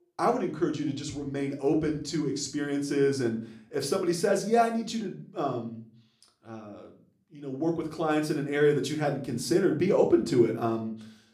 i would encourage you to just remain open to experiences and if somebody says yeah i need you to um, uh, you know work with clients in an area that you hadn't considered be open to it um, uh,